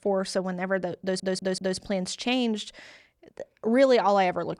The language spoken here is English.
for so whenever the, those plans changed really all i ever